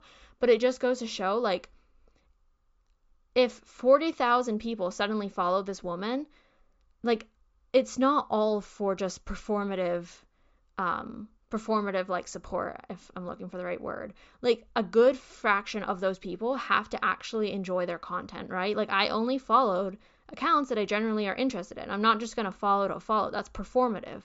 But it just goes to show, like, if 40,000 people suddenly followed this woman, like, it's not all for just performative, um, performative, like, support, if I'm looking for the right word. Like, a good fraction of those people have to actually enjoy their content, right? Like, I only followed accounts that I generally are interested in. I'm not just gonna follow to follow. It. That's